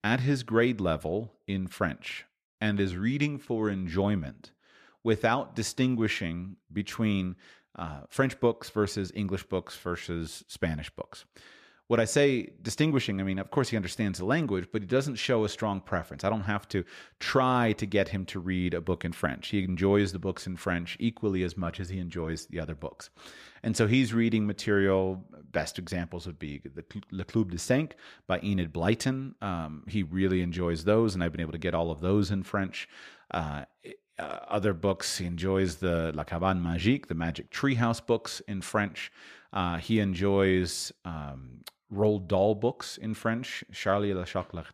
at his grade level in French and is reading for enjoyment without distinguishing between uh, French books versus English books versus Spanish books what i say, distinguishing, i mean, of course he understands the language, but he doesn't show a strong preference. i don't have to try to get him to read a book in french. he enjoys the books in french equally as much as he enjoys the other books. and so he's reading material. best examples would be le club de Cinq by enid blyton. Um, he really enjoys those, and i've been able to get all of those in french. Uh, other books, he enjoys the la cabane magique, the magic treehouse books in french. Uh, he enjoys. Um, roll doll books in french charlie la